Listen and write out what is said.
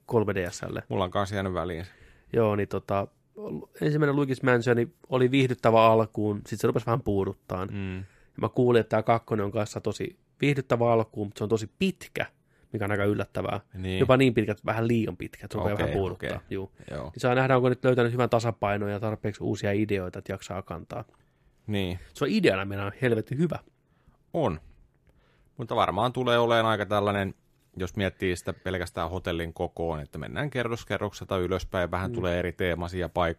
3DSL. Mulla on kanssa jäänyt väliin. Joo, niin tota, ensimmäinen Luigi's Mansion oli viihdyttävä alkuun, sitten se rupesi vähän puuduttaan. Mm. mä kuulin, että tämä kakkonen on kanssa tosi viihdyttävä alkuun, mutta se on tosi pitkä mikä on aika yllättävää. Niin. Jopa niin pitkät, vähän liian pitkä, että okay, vähän puuduttaa. Okay. Joo, Niin saa nähdä, onko nyt löytänyt hyvän tasapainon ja tarpeeksi uusia ideoita, että jaksaa kantaa. Niin. Se on ideana meidän on helvetti hyvä. On, mutta varmaan tulee olemaan aika tällainen, jos miettii sitä pelkästään hotellin kokoon, että mennään kerroskerrokselta ylöspäin, vähän mm. tulee eri teemaisia